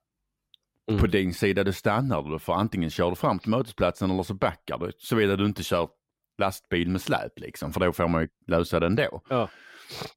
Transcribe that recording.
mm. på din sida, då stannar och du får antingen kör du fram till mötesplatsen eller så backar du. Såvida du inte kör lastbil med släp liksom, för då får man ju lösa det ändå. Ja.